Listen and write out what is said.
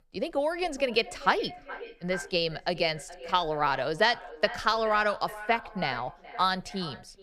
Do you think Oregon's going to get tight? in this game against Colorado. Is that the Colorado effect now on teams?